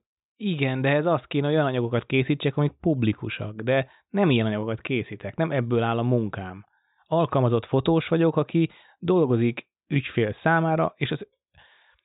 Igen, de ez az kéne, hogy olyan anyagokat készítsek, amik publikusak, de nem ilyen anyagokat készítek, nem ebből áll a munkám. Alkalmazott fotós vagyok, aki dolgozik ügyfél számára, és az...